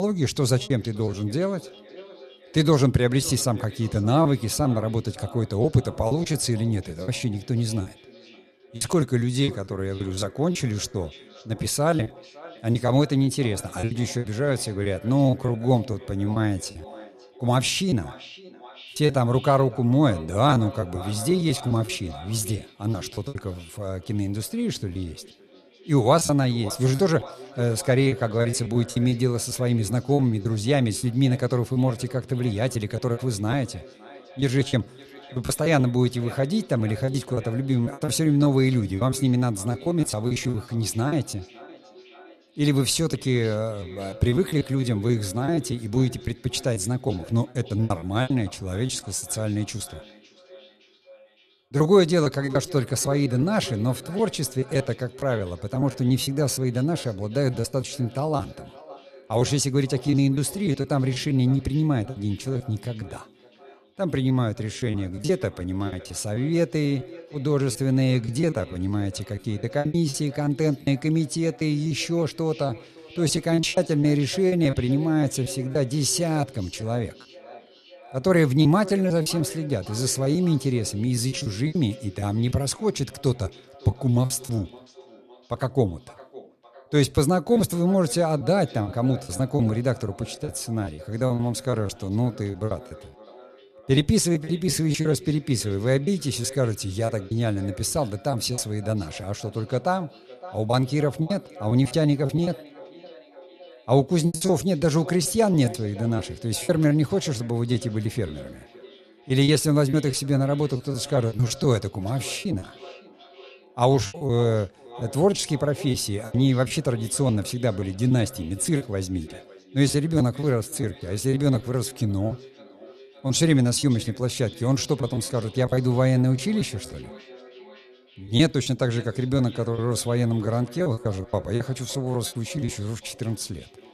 что зачем ты должен делать. Ты должен приобрести сам какие-то навыки, сам наработать какой-то опыт, а получится или нет, это вообще никто не знает. И сколько людей, которые, я говорю, закончили что, написали, а никому это не интересно. А люди еще обижаются и говорят, ну, кругом тут вот, понимаете, кумовщина, все там рука-руку моют, да, ну как бы везде есть кумовщина, везде. Она что только в киноиндустрии, что ли, есть? И у вас она есть. Вы же тоже, скорее, как говорится, будете иметь дело со своими знакомыми, друзьями, с людьми, на которых вы можете как-то влиять, или которых вы знаете. Нежели чем вы постоянно будете выходить там или ходить куда-то в любимые. А там все время новые люди. Вам с ними надо знакомиться, а вы еще их не знаете. Или вы все-таки привыкли к людям, вы их знаете и будете предпочитать знакомых. Но это нормальное человеческое социальное чувство. Другое дело, когда ж только свои да наши, но в творчестве это как правило, потому что не всегда свои да наши обладают достаточным талантом. А уж если говорить о киноиндустрии, то там решение не принимает один человек никогда. Там принимают решения где-то, понимаете, советы художественные, где-то, понимаете, какие-то комиссии, контентные комитеты, еще что-то. То есть окончательное решение принимается всегда десятком человек которые внимательно за всем следят и за своими интересами, и за чужими, и там не проскочит кто-то по кумовству, по какому-то. То есть по знакомству вы можете отдать там кому-то, знакомому редактору почитать сценарий, когда он вам скажет, что ну ты, брат, это. Переписывай, переписывай, еще раз переписывай, вы обидитесь и скажете, я так гениально написал, да там все свои до да наши. А что только там, а у банкиров нет, а у нефтяников нет. А у кузнецов нет, даже у крестьян нет своих до наших. То есть фермер не хочет, чтобы его дети были фермерами. Или если он возьмет их себе на работу, кто-то скажет: ну что это кумовщина? А уж э, творческие профессии они вообще традиционно всегда были династиями. Цирк возьмите. Но если ребенок вырос в цирке, а если ребенок вырос в кино, он все время на съемочной площадке. Он что потом скажет: я пойду в военное училище что ли? Нет, точно так же, как ребенок, который рос в военном гарантке, он вот скажет, папа, я хочу в Суворовское училище уже в 14 лет.